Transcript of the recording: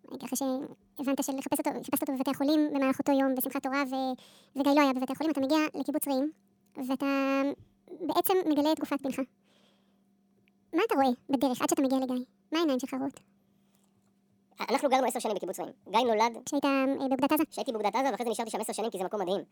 אחרי שהבנת שלחפשת אותו חיפשת אותו בבתי החולים במהלך אותו יום, בשמחת תורה, ו- וגיא לא היה בבתי החולים, אתה מגיע לקיבוץ רעים, ואתה בעצם מגלה את גופת בנך. מה אתה רואה? בדרך, עד שאתה מגיע לגיא, מה העיניים שלך רות? אנחנו גרנו עשר שנים בקיבוץ רעים. גיא נולד... כשהיית באוגדת עזה? כשהייתי באוגדת עזה, ואחרי זה נשארתי שם עשר שנים, כי זה מקום מדהים.